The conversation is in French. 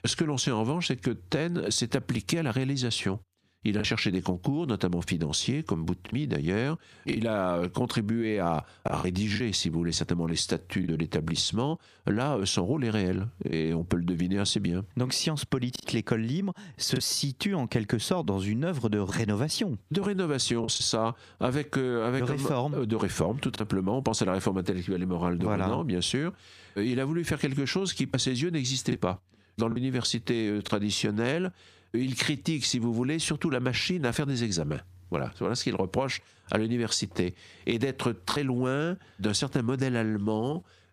Ce que l'on sait en revanche, c'est que TEN s'est appliqué à la réalisation. Il a cherché des concours, notamment financiers, comme Boutmi d'ailleurs. Il a contribué à, à rédiger, si vous voulez, certainement les statuts de l'établissement. Là, son rôle est réel, et on peut le deviner assez bien. Donc, science politique, l'école libre, se situe en quelque sorte dans une œuvre de rénovation. De rénovation, c'est ça. Avec, euh, avec de un, réforme. Euh, de réforme, tout simplement. On pense à la réforme intellectuelle et morale de voilà. Renan, bien sûr. Il a voulu faire quelque chose qui, à ses yeux, n'existait pas. Dans l'université traditionnelle, il critique, si vous voulez, surtout la machine à faire des examens. Voilà. voilà ce qu'il reproche à l'université. Et d'être très loin d'un certain modèle allemand,